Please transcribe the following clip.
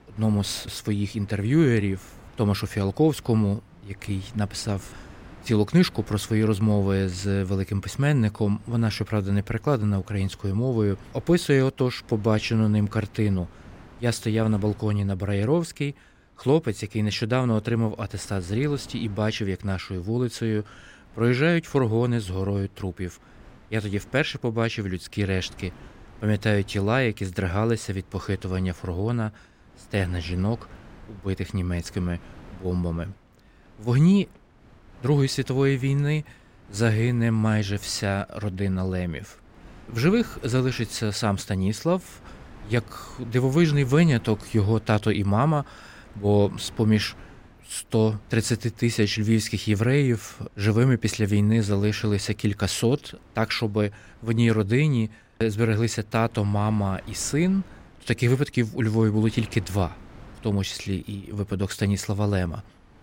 одному з своїх інтерв'юерів Томашу Фіалковському, який написав цілу книжку про свої розмови з великим письменником. Вона, щоправда, не перекладена українською мовою. Описує отож, побачену ним картину: я стояв на балконі на Браєровській. Хлопець, який нещодавно отримав атестат зрілості і бачив, як нашою вулицею проїжджають фургони з горою трупів. Я тоді вперше побачив людські рештки, пам'ятаю тіла, які здригалися від похитування фургона стегна жінок, убитих німецькими бомбами. В огні Другої світової війни загине майже вся родина лемів. В живих залишиться сам Станіслав. Як дивовижний виняток його тато і мама, бо з поміж 130 тисяч львівських євреїв, живими після війни залишилося сот, так, щоб в одній родині збереглися тато, мама і син, то випадків у Львові було тільки два, в тому числі і випадок Станіслава Лема.